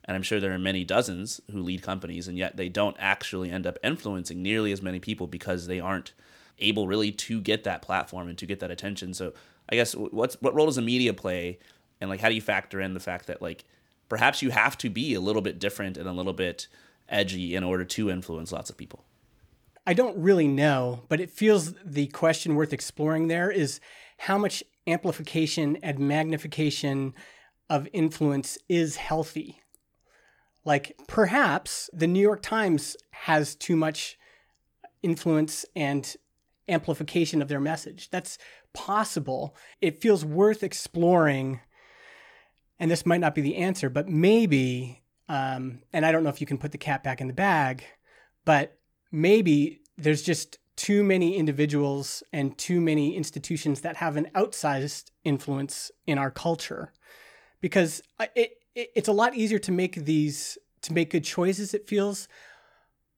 and i'm sure there are many dozens who lead companies and yet they don't actually end up influencing nearly as many people because they aren't able really to get that platform and to get that attention so i guess what's, what role does the media play and like how do you factor in the fact that like perhaps you have to be a little bit different and a little bit edgy in order to influence lots of people I don't really know, but it feels the question worth exploring there is how much amplification and magnification of influence is healthy? Like, perhaps the New York Times has too much influence and amplification of their message. That's possible. It feels worth exploring, and this might not be the answer, but maybe, um, and I don't know if you can put the cat back in the bag, but. Maybe there's just too many individuals and too many institutions that have an outsized influence in our culture, because it, it it's a lot easier to make these to make good choices. It feels